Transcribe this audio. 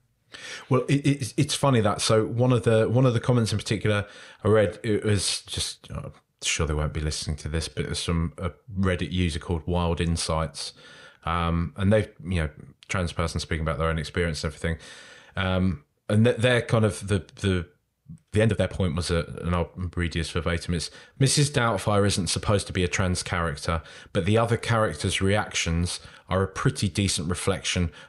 Well, it, it, it's funny that so one of the one of the comments in particular I read it was just I'm sure they won't be listening to this, but there's some a Reddit user called Wild Insights, um, and they've you know trans person speaking about their own experience and everything. Um, and they're kind of the, the the end of their point was an outrageous verbatim is Mrs. Doubtfire isn't supposed to be a trans character, but the other characters reactions are a pretty decent reflection